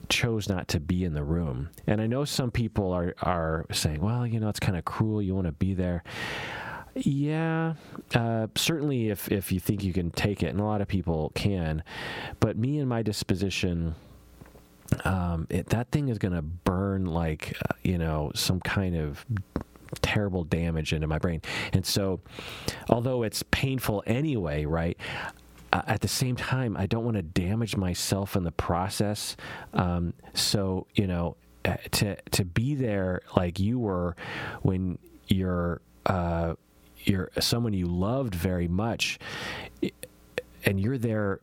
chose not to be in the room. And I know some people are, are saying, well, you know, it's kind of cruel. You want to be there. Yeah. Uh, certainly, if, if you think you can take it, and a lot of people can. But me and my disposition, um, it, that thing is going to burn like, you know, some kind of. Terrible damage into my brain, and so although it's painful anyway, right? At the same time, I don't want to damage myself in the process. Um, so you know, to to be there like you were when you're uh, you're someone you loved very much, and you're there